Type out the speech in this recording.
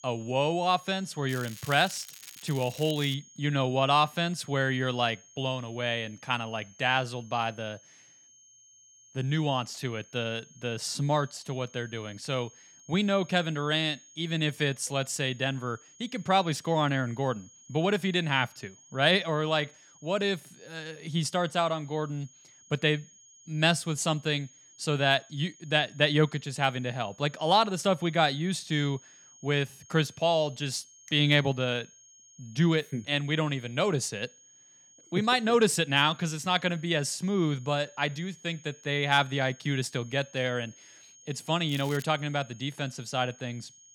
a woe offense where you're impressed to a holy you know what offense where you're like blown away and kind of like dazzled by the the nuance to it, the the smarts to what they're doing. So, we know Kevin Durant even if it's let's say Denver, he could probably score on Aaron Gordon. But what if he didn't have to, right? Or like what if uh, he starts out on Gordon but they mess with something so that you that that Jokic is having to help. Like a lot of the stuff we got used to with Chris Paul just being able to do it and we don't even notice it. We might notice it now cuz it's not going to be as smooth, but I do think that they have the IQ to still get there and it's funny, you know, we were talking about the defensive side of things